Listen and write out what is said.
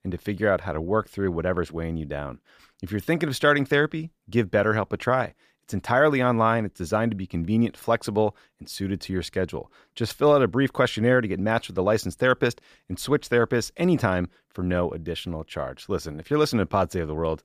and to figure out how to work through whatever's weighing you down. If you're thinking of starting therapy, give BetterHelp a try. It's entirely online. It's designed to be convenient, flexible, and suited to your schedule. Just fill out a brief questionnaire to get matched with a licensed therapist and switch therapists anytime for no additional charge. Listen, if you're listening to Pod of the World,